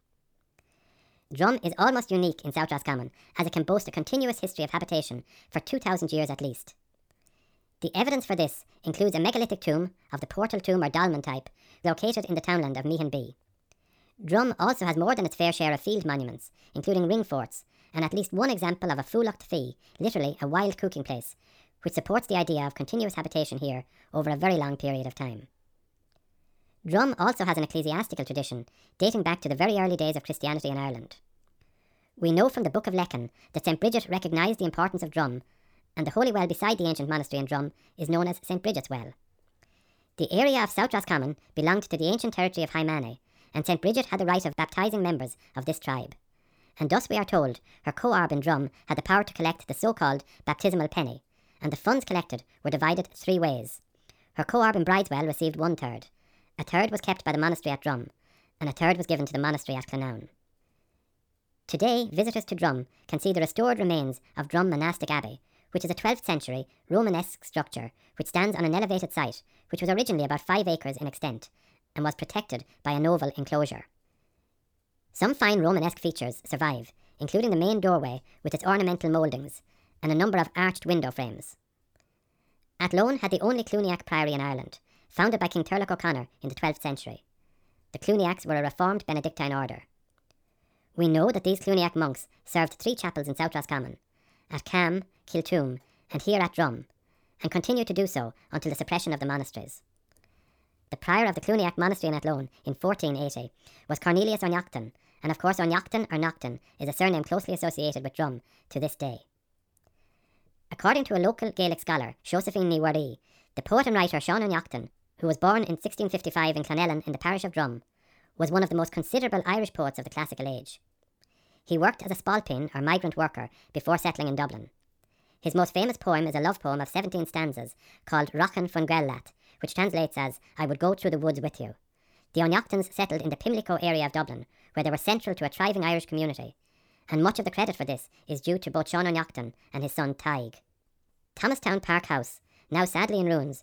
drum is almost unique in south Roscommon, as it can boast a continuous history of habitation for two thousand years at least the evidence for this includes a megalithic tomb of the portal tomb or dolmen type located in the townland of mehanby. drum also has more than its fair share of field monuments including ring forts and at least one example of a fúlacht fee literally a wild cooking place. Which supports the idea of continuous habitation here over a very long period of time. Drum also has an ecclesiastical tradition dating back to the very early days of Christianity in Ireland. We know from the Book of Lecan that St. Bridget recognised the importance of Drum, and the holy well beside the ancient monastery in Drum is known as St. Bridget's Well. The area of South Common. Belonged to the ancient territory of Hymane, and Saint Bridget had the right of baptizing members of this tribe. And thus we are told her coarb in Drum had the power to collect the so called baptismal penny, and the funds collected were divided three ways. Her coarb in Brideswell received one third, a third was kept by the monastery at Drum, and a third was given to the monastery at Clonown. Today, visitors to Drum can see the restored remains of Drum Monastic Abbey, which is a 12th-century Romanesque structure which stands on an elevated site which was originally about 5 acres in extent and was protected by a novel enclosure. Some fine Romanesque features survive, including the main doorway with its ornamental mouldings and a number of arched window frames. Atlone had the only Cluniac priory in Ireland, founded by King Turlock O'Connor in the 12th century. The Cluniacs were a reformed Benedictine order. We know that these Cluniac monks served three chapels in South Roscommon at Cam, Kiltoum, and here at Drum, and continued to do so until the suppression of the monasteries. The prior of the Cluniac monastery in Athlone in 1480 was Cornelius O'Nyachtan, and of course O'Nyachtan or Nocton is a surname closely associated with Drum to this day. According to a local Gaelic scholar, Josephine Niewari, the poet and writer Sean O'Nyachtan, who was born in 1655 in Clonelan in the parish of Drum, was one of the most considerable Irish poets of the classical age. He worked as a spalpin or migrant worker before settling in Dublin. His most famous poem is a love poem of 17 stanzas called "Rocken von Grelat, which translates as I would go through the woods with you. The O'Nyachtons settled in the Pimlico area of Dublin, where they were central to a thriving Irish community, and much of the credit for this is due to both Sean Anyachton and his son Taig. Thomastown Park House, now sadly in ruins,